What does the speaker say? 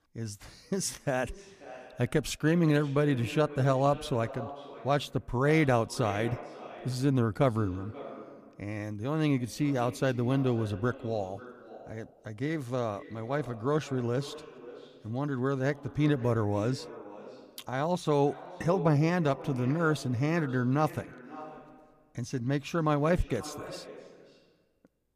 is, is that i kept screaming at everybody to shut the hell up so i could watch the parade outside this is in the recovery room and the only thing you could see outside the window was a brick wall i, I gave uh, my wife a grocery list and wondered where the heck the peanut butter was i also held my hand up to the nurse and handed her nothing and said, make sure my wife gets this.